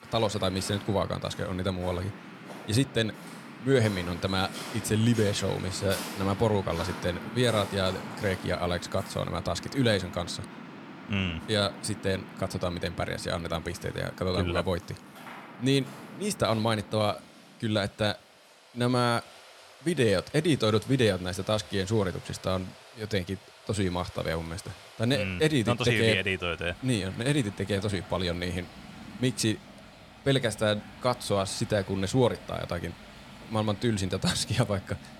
talossa tai missä nyt kuvaakaan taskin, on niitä muuallakin. Ja sitten myöhemmin on tämä itse live show missä nämä porukalla sitten vieraat ja Greg ja Alex katsoo nämä taskit yleisön kanssa. Mm. Ja sitten katsotaan, miten pärjäsi ja annetaan pisteitä ja katsotaan, kuka voitti. Niin Niistä on mainittava kyllä, että nämä videot, editoidut videot näistä taskien suorituksista on jotenkin tosi mahtavia mun mielestä. Tai ne mm. editit ne on tosi hyvin Niin, on, ne editit tekee tosi paljon niihin. Miksi? pelkästään katsoa sitä, kun ne suorittaa jotakin maailman tylsintä taskia vaikka.